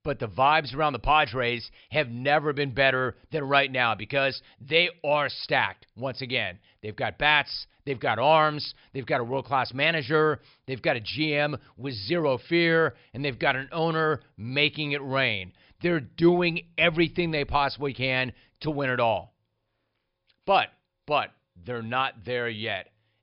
but the vibes around the Padres have never been better than right now because they are stacked once again. They've got bats, they've got arms, they've got a world class manager, they've got a GM with zero fear, and they've got an owner making it rain. They're doing everything they possibly can to win it all. But, but they're not there yet.